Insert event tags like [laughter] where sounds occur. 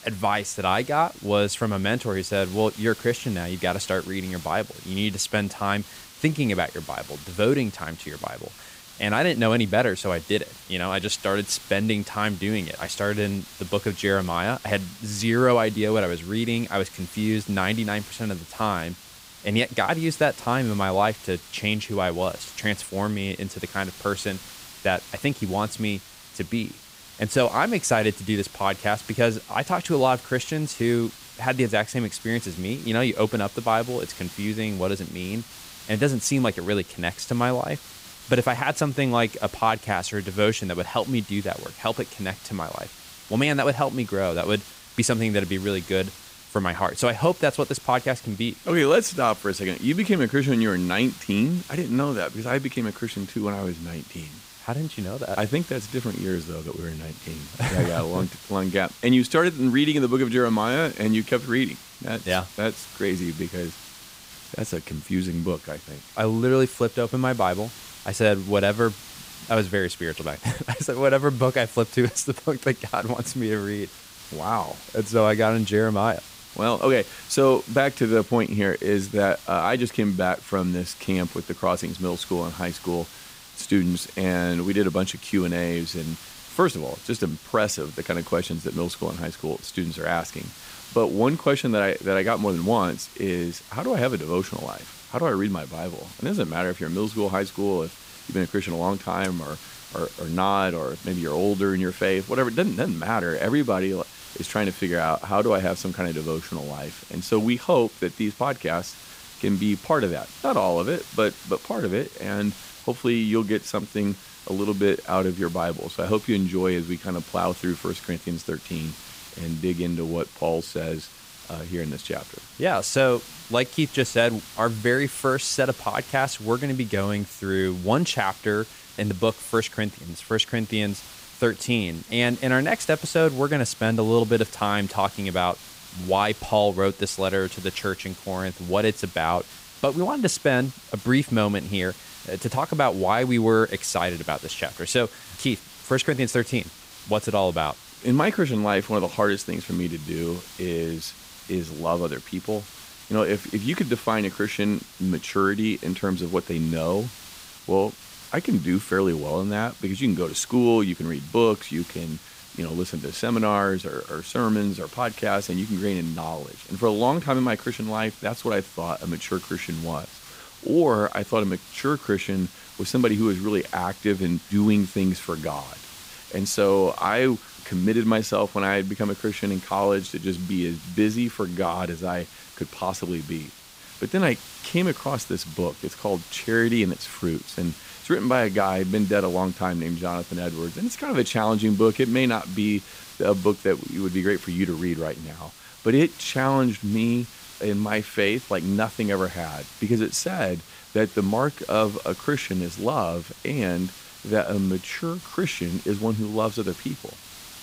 Advice that I got was from a mentor who said, Well, you're a Christian now. You've got to start reading your Bible. You need to spend time thinking about your Bible, devoting time to your Bible. And I didn't know any better. So I did it. You know, I just started spending time doing it. I started in the book of Jeremiah. I had zero idea what I was reading. I was confused 99% of the time. And yet God used that time in my life to change who I was, to transform me into the kind of person that I think He wants me to be. And so I'm excited to do this podcast because I talked to a lot of Christians who had the exact same experience as me. You know, you open up the Bible, it's confusing. What does it mean? And it doesn't seem like it really connects to my life. But if I had something like a podcast or a devotion that would help me do that work, help it connect to my life, well, man, that would help me grow. That would be something that would be really good for my heart. So I hope that's what this podcast can be. Okay, let's stop for a second. You became a Christian when you were 19? I didn't know that because I became a Christian too when I was 19. How didn't you know that? I think that's different years, though, that we were in 19. Yeah, yeah, [laughs] long, long gap. And you started reading in the book of Jeremiah and you kept reading. That's, yeah. that's crazy because that's a confusing book, I think. I literally flipped open my Bible. I said, whatever, I was very spiritual back then. I said, whatever book I flipped to is the book that God wants me to read. Wow. And so I got in Jeremiah. Well, okay. So back to the point here is that uh, I just came back from this camp with the Crossings Middle School and High School students and we did a bunch of q&a's and first of all just impressive the kind of questions that middle school and high school students are asking but one question that i that I got more than once is how do i have a devotional life how do i read my bible and it doesn't matter if you're in middle school high school if you've been a christian a long time or or, or not or if maybe you're older in your faith whatever it doesn't, doesn't matter everybody is trying to figure out how do i have some kind of devotional life and so we hope that these podcasts can be part of that not all of it but but part of it and hopefully you'll get something a little bit out of your bible so i hope you enjoy as we kind of plow through 1 corinthians 13 and dig into what paul says uh, here in this chapter yeah so like keith just said our very first set of podcasts we're going to be going through one chapter in the book 1 corinthians 1 corinthians 13 and in our next episode we're going to spend a little bit of time talking about why Paul wrote this letter to the church in Corinth, what it's about. But we wanted to spend a brief moment here to talk about why we were excited about this chapter. So, Keith, 1 Corinthians 13, what's it all about? In my Christian life, one of the hardest things for me to do is is love other people. You know, if if you could define a Christian maturity in terms of what they know, well, I can do fairly well in that because you can go to school, you can read books, you can you know listen to seminars or, or sermons or podcasts, and you can gain in knowledge. And for a long time in my Christian life, that's what I thought a mature Christian was, or I thought a mature Christian was somebody who was really active in doing things for God. And so I committed myself when I had become a Christian in college to just be as busy for God as I could possibly be. But then I came across this book it's called charity and its fruits and it's written by a guy been dead a long time named jonathan edwards and it's kind of a challenging book it may not be a book that would be great for you to read right now but it challenged me in my faith like nothing ever had because it said that the mark of a christian is love and that a mature christian is one who loves other people